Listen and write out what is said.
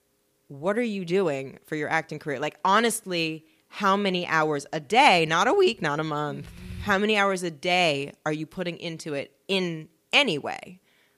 What are you doing for your acting career? Like, honestly, How many hours a day, not a week, not a month, how many hours a day are you putting into it in any way?